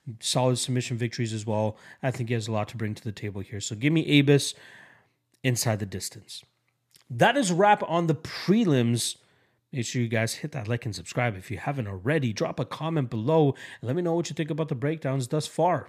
solid submission victories as well. I think he has a lot to bring to the table here. So give me Abis inside the distance. That is wrap on the prelims. Make sure you guys hit that like and subscribe if you haven't already. Drop a comment below and let me know what you think about the breakdowns thus far.